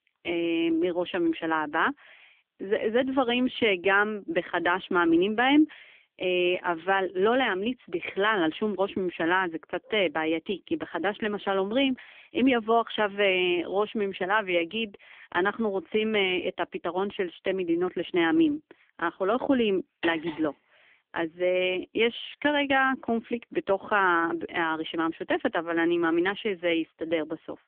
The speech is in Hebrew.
אה, מראש הממשלה הבא. זה, זה דברים שגם בחדש מאמינים בהם. אבל לא להמליץ בכלל על שום ראש ממשלה זה קצת בעייתי, כי בחדש למשל אומרים, אם יבוא עכשיו ראש ממשלה ויגיד, אנחנו רוצים את הפתרון של שתי מדינות לשני עמים, אנחנו לא יכולים להגיד לא. אז יש כרגע קונפליקט בתוך הרשימה המשותפת, אבל אני מאמינה שזה יסתדר בסוף.